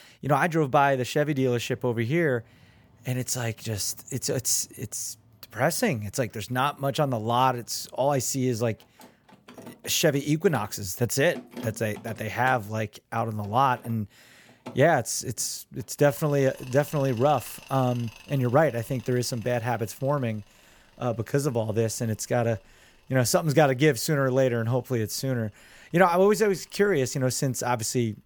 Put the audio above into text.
you know, I drove by the Chevy dealership over here and it's like, just, it's, it's, it's, it's like there's not much on the lot. It's all I see is like Chevy Equinoxes. That's it. That's a, that they have like out on the lot. And yeah, it's, it's, it's definitely, definitely rough. Um, And you're right. I think there is some bad habits forming uh, because of all this. And it's got to, you know, something's got to give sooner or later. And hopefully it's sooner. You know, I'm always, always curious, you know, since obviously